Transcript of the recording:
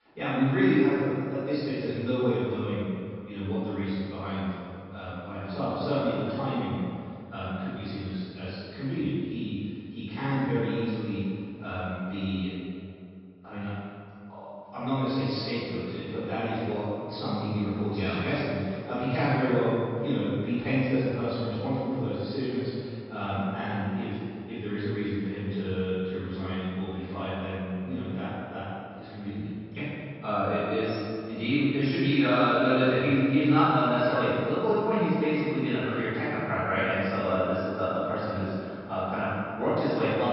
yeah and we really have at this stage there's no way of knowing you know what the reasons behind um behind this are but certainly the timing um could be seen as as convenient he he can very easily um be i mean i I'm not going to say scapegoated, but that is what some media reports yeah. are suggesting. Um, he can very well, you know, be painted as the person responsible for those decisions. Um, and if if there is a reason for him to, to resign or be fired, then you know that that is convenient. Yeah, uh, it is indeed. It should be uh, noted that he he is not uh, necessarily a political appointee. He's basically been a career technocrat, right? And so uh, this is a, a person who's uh, kind of worked his way up.